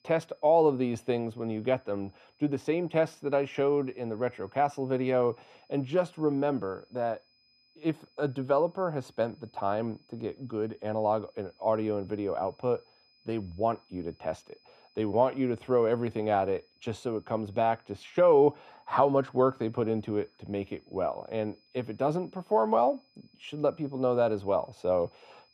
test all of these things when you get them do the same tests that i showed in the retro castle video and just remember that if a developer has spent the time to get good analog and audio and video output they want you to test it they want you to throw everything at it just so it comes back to show how much work they put into it to make it well and if it doesn't perform well you should let people know that as well so